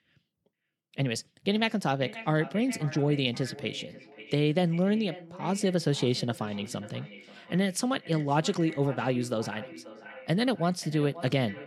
Anyways, getting back on topic, our brains enjoy the anticipation. They then learn the positive association of finding something, and then it somewhat illogically overvalues those items. And then it wants to do it again